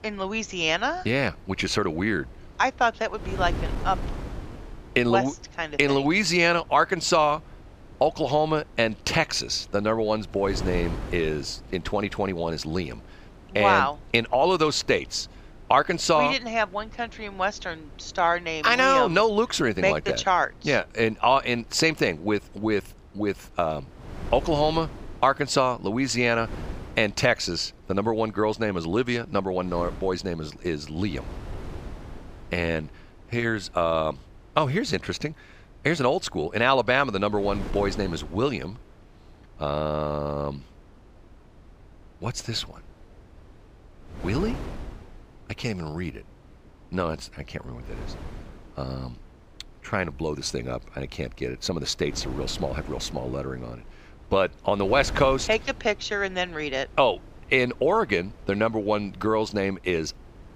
In Louisiana? Yeah, which is sort of weird. I thought that would be like an up in west Lu- kind of In thing. Louisiana, Arkansas, Oklahoma, and Texas, the number one's boy's name is in twenty twenty one is Liam. And wow. In all of those states. Arkansas. We didn't have one country in Western Star name. I Liam know, no looks or anything like that. Make the charts. Yeah, and uh, and same thing with with with um, Oklahoma, Arkansas, Louisiana, and Texas. The number one girl's name is Olivia. Number one boy's name is is Liam. And here's uh, oh here's interesting, here's an old school in Alabama. The number one boy's name is William. Um. What's this one? Willie i can't even read it no it's, i can't remember what that is um, I'm trying to blow this thing up and i can't get it some of the states are real small have real small lettering on it but on the west coast take a picture and then read it oh in oregon the number one girl's name is